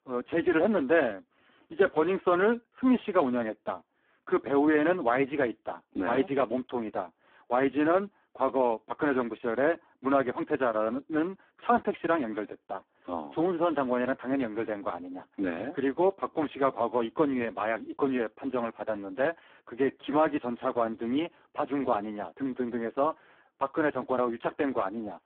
제기를 했는데 이제 버닝썬을 승리 씨가 운영했다. 그배후에는 YG가 있다. 네. YG가 몸통이다. YG는 과거 박근혜 정부 시절에 문학의 황태자라는 차은택 씨랑 연결됐다. 어. 조은선 장관이랑 당연히 연결된 거 아니냐. 네. 그리고 박범 씨가 과거 이권위에 마약, 이권위에 판정을 받았는데 그게 김학의 전차관 등이 봐준 거 아니냐 등등등 해서 박근혜 정권하고 유착된 거 아니냐.